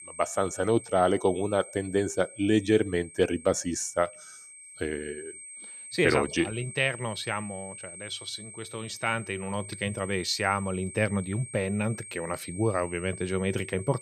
mm. è abbastanza neutrale, con una tendenza leggermente ribassista. Eh, sì, esatto, oggi. all'interno siamo, cioè adesso in questo istante in un'ottica intraday siamo all'interno di un pennant che è una figura ovviamente geometrica